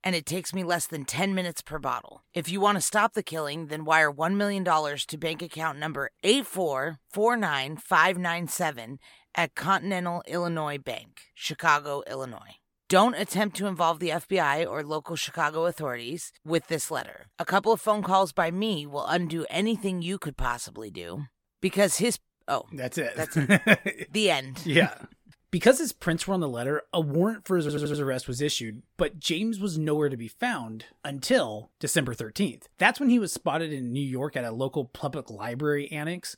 and it takes me less than 10 minutes per bottle. If you want to stop the killing then wire 1 million dollars to bank account number 8449597 at Continental Illinois Bank, Chicago, Illinois. Don't attempt to involve the FBI or local Chicago authorities with this letter. A couple of phone calls by me will undo anything you could possibly do because his Oh, that's it. That's it. the end. Yeah. Because his prints were on the letter, a warrant for his arrest was issued, but James was nowhere to be found until December 13th. That's when he was spotted in New York at a local public library annex.